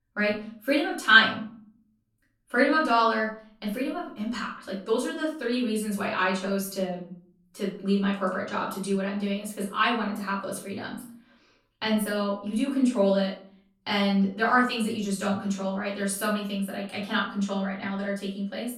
Right Freedom of time, freedom of dollar and freedom of impact. Like those are the three reasons why I chose to, to leave my corporate job to do what I'm doing is because I wanted to have those freedoms. And so you do control it, and there are things that you just don't control, right? There's so many things that I, I cannot control right now that are taking place,